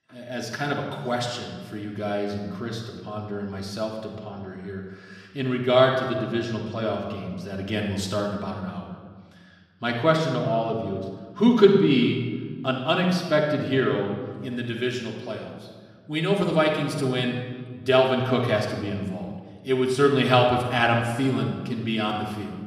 as kind of a question for you guys and chris to ponder and myself to ponder here in regard to the divisional playoff games that again will start in about an hour my question to all of you is who could be an unexpected hero in the divisional playoffs. We know for the Vikings to win, Delvin Cook has to be involved. It would certainly help if Adam Thielen can be on the field.